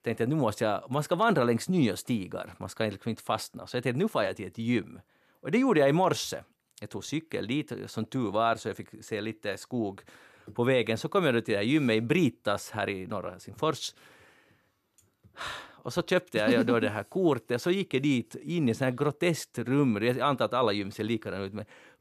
tänkte jag att nu måste jag... Man ska vandra längs nya stigar, man ska inte fastna. Så jag tänkte att nu får jag till ett gym. Och det gjorde jag i morse. Jag tog cykel lite som tur var, så jag fick se lite skog. På vägen så kom jag då till det här gymmet i Britas här i norra Sinfors och så köpte jag då det här kortet och så gick jag dit, in i här groteskt rum, jag antar att alla gym ser likadana ut, men